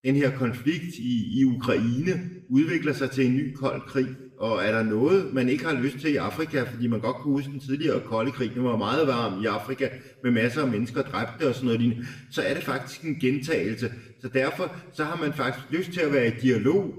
den her konflikt i, i Ukraine udvikler sig til en ny kold krig. Og er der noget, man ikke har lyst til i Afrika, fordi man godt kan huske at den tidligere kolde krig, den var meget varm i Afrika, med masser af mennesker dræbt og sådan noget, så er det faktisk en gentagelse. Så derfor så har man faktisk lyst til at være i dialog